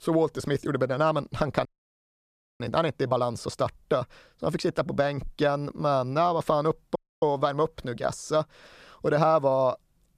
Så Walter Smith gjorde kan men han, kan inte, han är inte i balans att starta. Så han fick sitta på bänken. Men, vad vafan, upp och värma upp nu gassa. Och det här var,